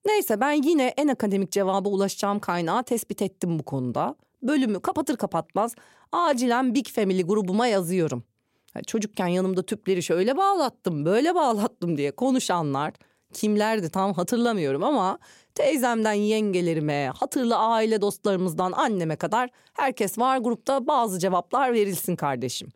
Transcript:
Neyse ben yine en akademik cevaba ulaşacağım kaynağı tespit ettim bu konuda. Bölümü kapatır kapatmaz acilen Big Family grubuma yazıyorum. Çocukken yanımda tüpleri şöyle bağlattım böyle bağlattım diye konuşanlar kimlerdi tam hatırlamıyorum ama teyzemden yengelerime, hatırlı aile dostlarımızdan anneme kadar herkes var grupta bazı cevaplar verilsin kardeşim.